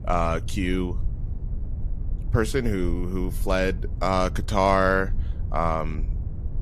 uh q person who who fled uh Qatar um